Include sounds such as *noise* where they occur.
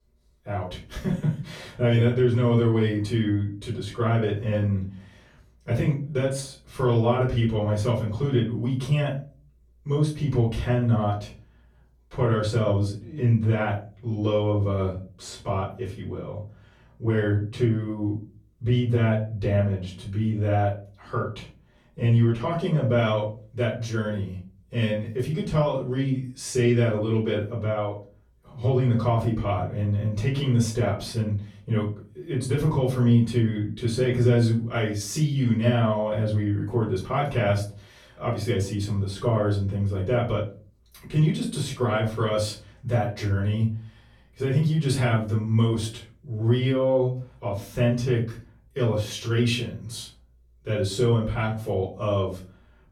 out. *laughs* I mean, yeah. that, there's no other way to, to describe it. And I think that's for a lot of people, myself included, we can't, most people cannot put ourselves in that low of a spot if you will where to be that damaged to be that hurt and you were talking about that journey and if you could tell re-say that a little bit about holding the coffee pot and, and taking the steps and you know it's difficult for me to to say because as i see you now as we record this podcast obviously i see some of the scars and things like that but can you just describe for us that journey? Because I think you just have the most real, authentic illustrations that is so impactful of